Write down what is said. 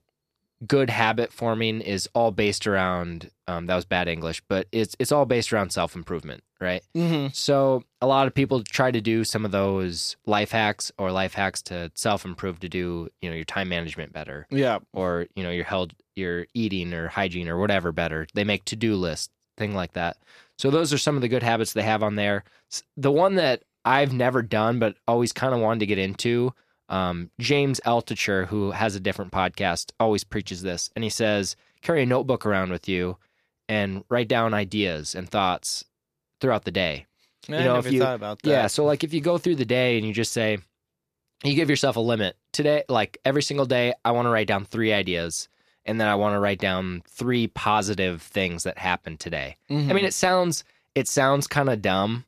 Good habit forming is all based around um, that was bad English, but it's, it's all based around self improvement, right? Mm-hmm. So, a lot of people try to do some of those life hacks or life hacks to self improve to do, you know, your time management better, yeah, or you know, your health, your eating or hygiene or whatever better. They make to do lists, thing like that. So, those are some of the good habits they have on there. The one that I've never done, but always kind of wanted to get into. Um, James Altucher, who has a different podcast, always preaches this, and he says, "Carry a notebook around with you, and write down ideas and thoughts throughout the day." I you know, never if you, thought about that. yeah. So, like, if you go through the day and you just say, you give yourself a limit today. Like every single day, I want to write down three ideas, and then I want to write down three positive things that happened today. Mm-hmm. I mean, it sounds it sounds kind of dumb,